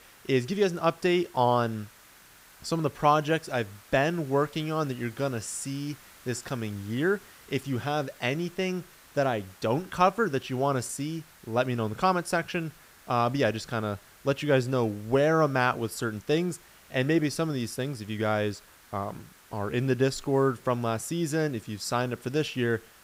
is give you guys an update on. Some of the projects I've been working on that you're gonna see this coming year. If you have anything that I don't cover that you wanna see, let me know in the comment section. Uh, but yeah, I just kinda let you guys know where I'm at with certain things. And maybe some of these things, if you guys um, are in the Discord from last season, if you've signed up for this year,